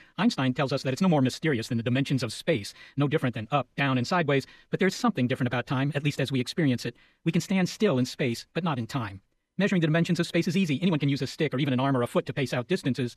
Einstein tells us that it's no more mysterious than the dimensions of space, no different than up, down, and sideways. But there's something different about time, at least as we experience it. We can stand still in space, but not in time. Measuring the dimensions of space is easy. Anyone can use a stick or even an arm or a foot to pace out distances,